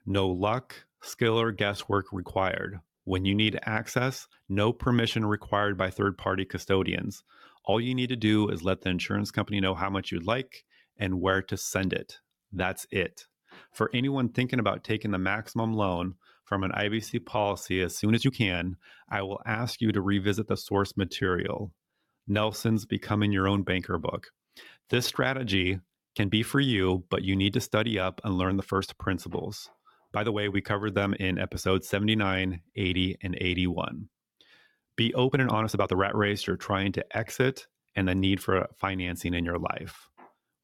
no luck, skill, or guesswork required. When you need access, no permission required by third party custodians. All you need to do is let the insurance company know how much you'd like and where to send it. That's it. For anyone thinking about taking the maximum loan from an IBC policy as soon as you can, I will ask you to revisit the source material Nelson's Becoming Your Own Banker book. This strategy can be for you, but you need to study up and learn the first principles. By the way, we covered them in episodes 79, 80, and 81. Be open and honest about the rat race you're trying to exit and the need for financing in your life.